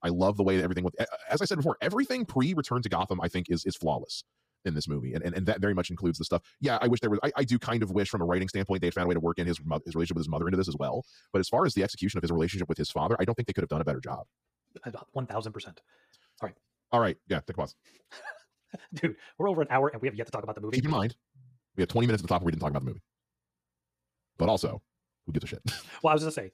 I love the way that everything with, as I said before, everything pre Return to Gotham, I think is is flawless in this movie, and and and that very much includes the stuff. Yeah, I wish there was. I I do kind of wish, from a writing standpoint, they had found a way to work in his mother, his relationship with his mother, into this as well. But as far as the execution of his relationship with his father, I don't think they could have done a better job. One thousand percent. All right. All right. Yeah. Take a pause. Dude, we're over an hour and we have yet to talk about the movie. Keep in mind, we have 20 minutes at the top where we didn't talk about the movie. But also, who gives a shit? well, I was just going to say